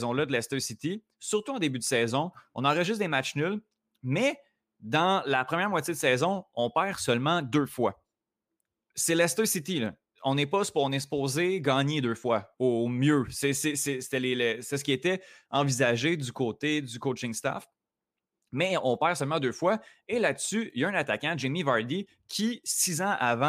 de Leicester City, surtout en début de saison. On enregistre des matchs nuls, mais dans la première moitié de saison, on perd seulement deux fois. C'est Leicester City. Là. On n'est pas supposé gagner deux fois au mieux. C'est, c'est, c'est, c'était les, les, c'est ce qui était envisagé du côté du coaching staff. Mais on perd seulement deux fois. Et là-dessus, il y a un attaquant, Jimmy Vardy, qui, six ans